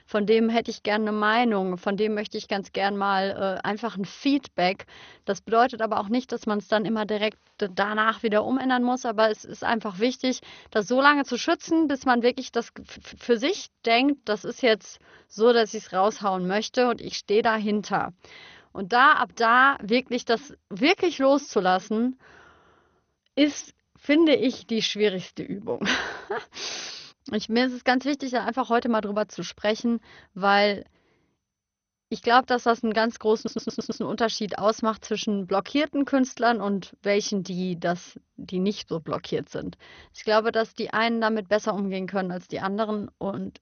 von dem hätte ich gerne eine Meinung, von dem möchte ich ganz gern mal äh, einfach ein Feedback. Das bedeutet aber auch nicht, dass man es dann immer direkt danach wieder umändern muss, aber es ist einfach wichtig, das so lange zu schützen, bis man wirklich das für sich denkt, das ist jetzt so, dass ich es raushauen möchte und ich stehe dahinter. Und da ab da wirklich das wirklich loszulassen, ist, finde ich, die schwierigste Übung. ich, mir ist es ganz wichtig, einfach heute mal darüber zu sprechen, weil ich glaube, dass das einen ganz großen Unterschied ausmacht zwischen blockierten Künstlern und welchen, die, das, die nicht so blockiert sind. Ich glaube, dass die einen damit besser umgehen können als die anderen und